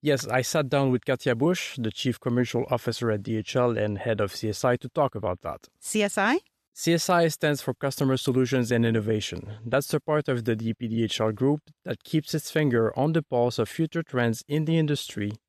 yes i sat down with katya bush the chief commercial officer at dhl and head of csi to talk about that csi csi stands for customer solutions and innovation that's a part of the dpdhr group that keeps its finger on the pulse of future trends in the industry